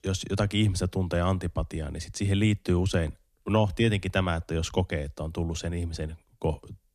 jos jotakin ihmistä tuntee antipatiaa, niin sit siihen liittyy usein No tietenkin tämä, että jos kokee, että on tullut sen ihmisen